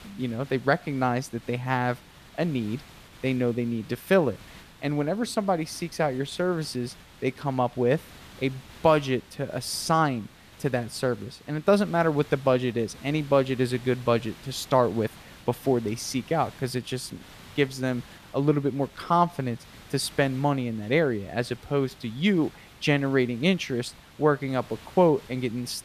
You know, they recognize that they have a need, they know they need to fill it. And whenever somebody seeks out your services, they come up with a budget to assign to that service. And it doesn't matter what the budget is. Any budget is a good budget to start with before they seek out cuz it just gives them a little bit more confidence to spend money in that area as opposed to you generating interest, working up a quote and getting,